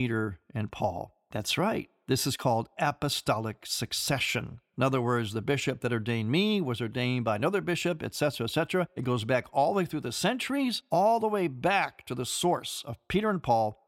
and Paul. That's right. This is called apostolic succession. In other words, the bishop that ordained me was ordained by another bishop, etc., etc. It goes back all the way through the centuries, all the way back to the source of Peter and Paul,